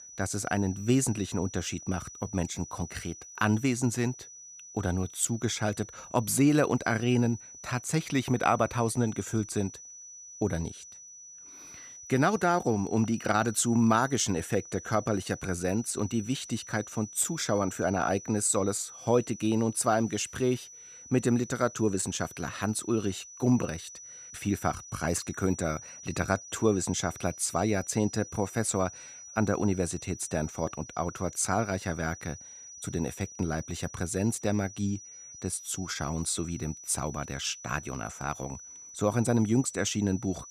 dass es einen wesentlichen Unterschied macht, ob Menschen konkret anwesend sind oder nur zugeschaltet, ob Seele und Arenen tatsächlich mit Abertausenden gefüllt sind oder nicht. Genau darum, um die geradezu magischen Effekte körperlicher Präsenz und die Wichtigkeit von Zuschauern für ein Ereignis, soll es heute gehen, und zwar im Gespräch, mit dem Literaturwissenschaftler Hans Ulrich Gumbrecht, vielfach preisgekönter Literaturwissenschaftler, zwei Jahrzehnte Professor an der Universität Stanford und Autor zahlreicher Werke zu den Effekten leiblicher Präsenz, der Magie, des Zuschauens sowie dem Zauber der Stadionerfahrung. So auch in seinem jüngst erschienenen Buch